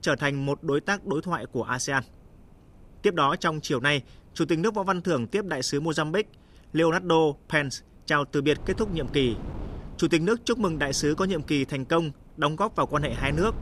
trở thành một đối tác đối thoại của ASEAN. Tiếp đó trong chiều nay, chủ tịch nước Võ Văn Thưởng tiếp đại sứ Mozambique Leonardo Penz chào từ biệt kết thúc nhiệm kỳ. Chủ tịch nước chúc mừng đại sứ có nhiệm kỳ thành công, đóng góp vào quan hệ hai nước,